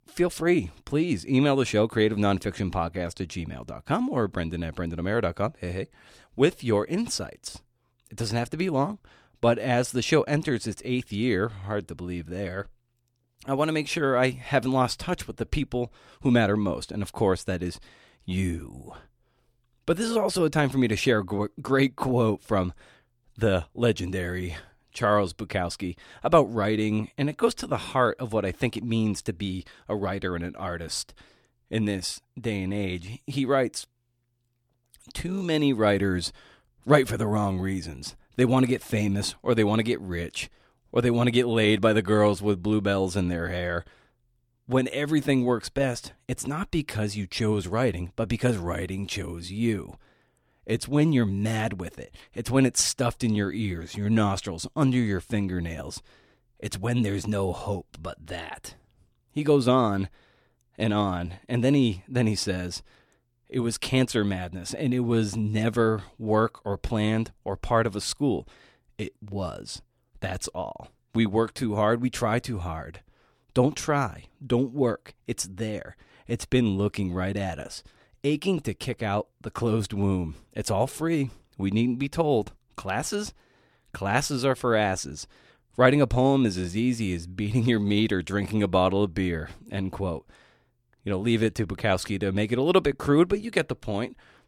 feel free, please email the show creative nonfiction podcast at gmail.com or brendan at hey, hey, with your insights. It doesn't have to be long, but as the show enters its eighth year, hard to believe there, I want to make sure I haven't lost touch with the people who matter most. And of course, that is you. But this is also a time for me to share a great quote from. The legendary Charles Bukowski about writing, and it goes to the heart of what I think it means to be a writer and an artist in this day and age. He writes, too many writers write for the wrong reasons. They want to get famous, or they want to get rich, or they want to get laid by the girls with bluebells in their hair. When everything works best, it's not because you chose writing, but because writing chose you. It's when you're mad with it. It's when it's stuffed in your ears, your nostrils, under your fingernails. It's when there's no hope but that. He goes on and on. And then he, then he says, It was cancer madness. And it was never work or planned or part of a school. It was. That's all. We work too hard. We try too hard. Don't try. Don't work. It's there, it's been looking right at us. Aching to kick out the closed womb. It's all free. We needn't be told. Classes, classes are for asses. Writing a poem is as easy as beating your meat or drinking a bottle of beer. End quote. You know, leave it to Bukowski to make it a little bit crude, but you get the point.